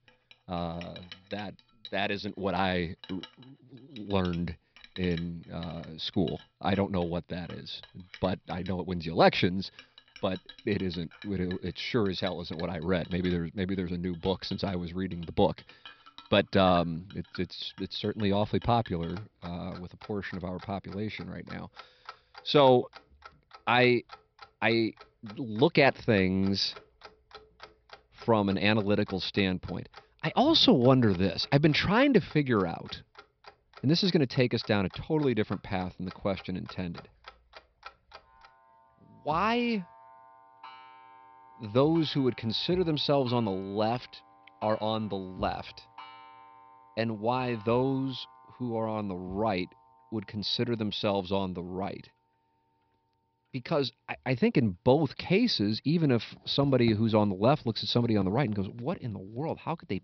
Uh, that that isn't what I r- learned in uh, school. I don't know what that is, but I know it wins the elections. But it isn't. It, it sure as hell isn't what I read. Maybe there's maybe there's a new book since I was reading the book. But um, it's it's it's certainly awfully popular uh, with a portion of our population right now. So, I, I look at things from an analytical standpoint. I also wonder this. I've been trying to figure out, and this is going to take us down a totally different path than the question intended why those who would consider themselves on the left are on the left, and why those who are on the right would consider themselves on the right. Because I think in both cases, even if somebody who's on the left looks at somebody on the right and goes, What in the world? How could they